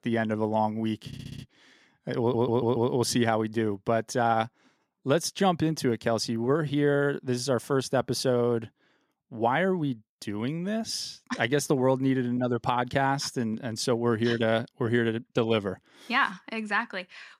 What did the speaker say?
the end of a long week. We'll, we'll see how we do, but uh, let's jump into it, Kelsey. We're here. This is our first episode why are we doing this i guess the world needed another podcast and, and so we're here to we're here to deliver yeah exactly